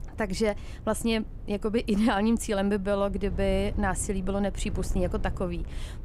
Takže vlastně ideálním cílem by bylo, kdyby násilí bylo nepřípustné jako takový.